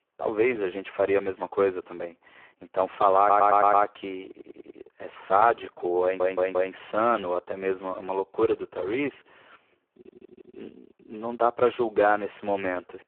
Talvez a gente faria a mesma coisa também. Então falar que é sádico ou é insano ou até mesmo é uma loucura do Taris não dá para julgar nesse momento